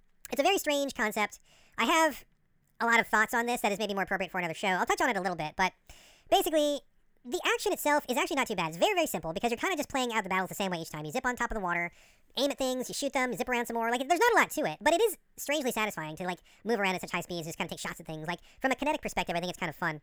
it's a very strange concept. I have a lot of thoughts on this that is maybe more appropriate for another show. I'll touch on it a little bit, but basically. The action itself is actually not too bad. It's very very simple because you're kind of just playing out the battles the same way each time. You zip on top of the water, aim at things, you shoot them, you zip around some more. Like there's not a lot to it, but it is strangely satisfying to like move around at such high speeds and just kind of take shots at things. Like from a kinetic perspective, I think it's kind of fun.